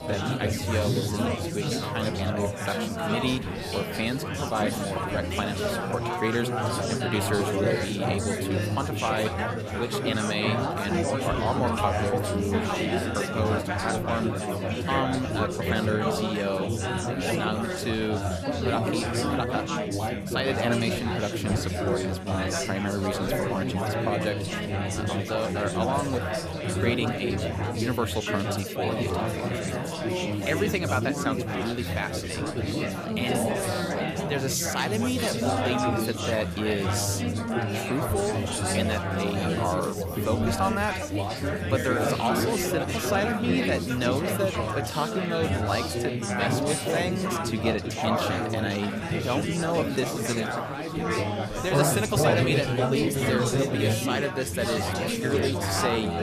that the ICO will lead to a new kind of anime production committee where fans can provide more direct financial support to creators and producers will be able to quantify which anime and more are, are more popular through the proposed platform. Tom, uh, co-founder and CEO uh, Naomitsu uh, Kodaka, cited animation production support as one of the primary reasons for launching this project, uh, although or along with creating a universal currency for the otaku industry. Everything about that sounds really fascinating, and there's a side of me that believes that that is truthful and that they are focused on that. But there is also a cynical side of me that knows that Otaku Mode likes to mess with things to get attention. And I don't know if this is an, a. There's a cynical side of me that believes that there could be a side of this that is purely to say,